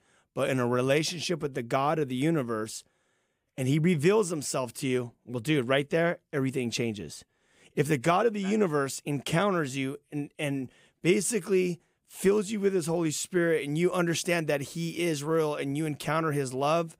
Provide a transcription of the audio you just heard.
but in a relationship with the god of the universe and he reveals himself to you well dude right there everything changes if the god of the universe encounters you and and basically fills you with his holy spirit and you understand that he is real and you encounter his love